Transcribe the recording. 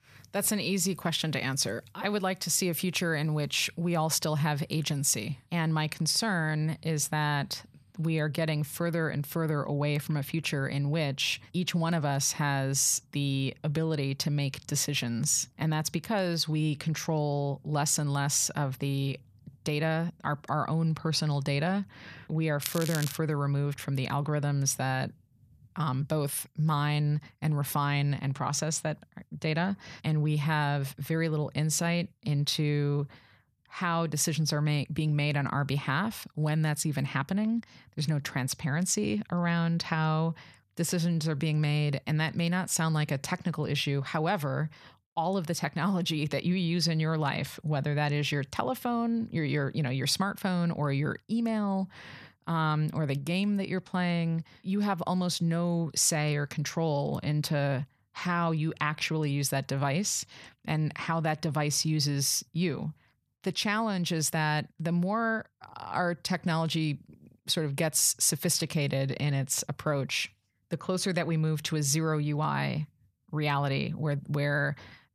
That's an easy question to answer. I would like to see a future in which we all still have agency. And my concern is that we are getting further and further away from a future in which each one of us has the ability to make decisions. And that's because we control less and less of the. Data, our our own personal data. We are further and further removed from the algorithms that um, both mine and refine and process that data, and we have very little insight into how decisions are make, being made on our behalf. When that's even happening, there's no transparency around how decisions are being made, and that may not sound like a technical issue. However, all of the technology that you use in your life, whether that is your telephone, your your, you know, your smartphone or your email um, or the game that you're playing, you have almost no say or control into how you actually use that device and how that device uses you. The challenge is that the more our technology sort of gets sophisticated in its approach, the closer that we move to a zero UI reality where where